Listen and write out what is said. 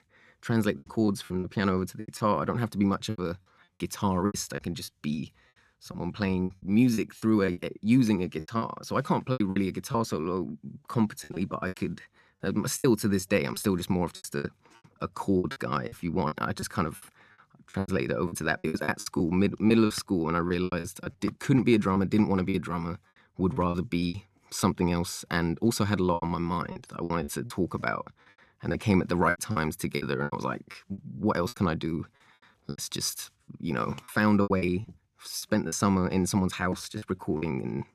translate the chords from the piano over to the guitar I don't have to be much of a guitarist I can just be someone playing music through a, a using a guitar so I can't play really a guitar solo competently but I could still to this day I'm still just more of just a a chord guy, if you want. I just kind of translated it over to that. But it was at school, mid- middle of school, and I realized I di- couldn't be a drummer. Didn't want to be a drummer. Would rather be something else. And also had a lot on my mind. That I wanted to talk about. And they came at the right times together. And I was like, what else can I do? Let's just, you know, found a way. Spent the summer in someone's house, just recording in